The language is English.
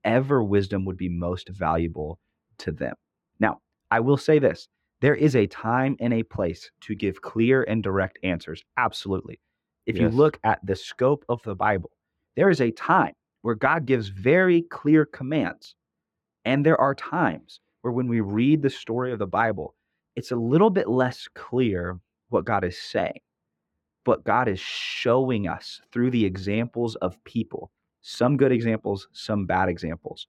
wisdom would be most valuable. To them. Now, I will say this there is a time and a place to give clear and direct answers. Absolutely. If yes. you look at the scope of the Bible, there is a time where God gives very clear commands. And there are times where when we read the story of the Bible, it's a little bit less clear what God is saying. But God is showing us through the examples of people, some good examples, some bad examples.